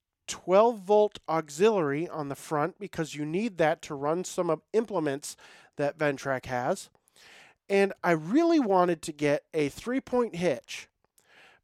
12 volt auxiliary on the front because you need that to run some of implements that Ventrac has. And I really wanted to get a 3-point hitch